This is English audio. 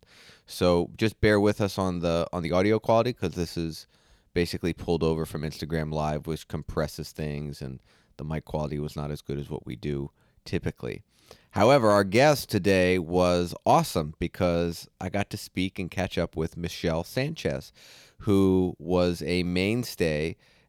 so just bear with us on the on the audio quality cuz this is basically pulled over from instagram live which compresses things and the mic quality was not as good as what we do typically however our guest today was awesome because i got to speak and catch up with michelle sanchez who was a mainstay